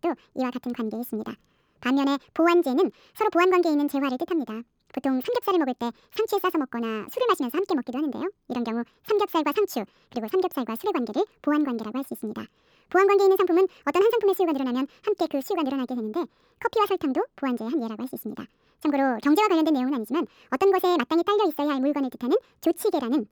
이와 같은 관계에 있습니다. 반면에 보완재는 서로 보완 관계에 있는 재화를 뜻합니다. 보통 삼겹살을 먹을 때 상추에 싸서 먹거나 술을 마시면서 함께 먹기도 하는데요. 이런 경우 삼겹살과 상추, 그리고 삼겹살과 술의 관계를 보안 관계라고 할수 있습니다. 보안 관계에 있는 상품은 어떤 한 상품의 수요가 늘어나면 함께 그 수요가 늘어나게 되는데 커피와 설탕도 보안제의 한 예라고 할수 있습니다. 참고로 경제와 관련된 내용은 아니지만 어떤 것에 마땅히 딸려 있어야 할 물건을 뜻하는 조치계라는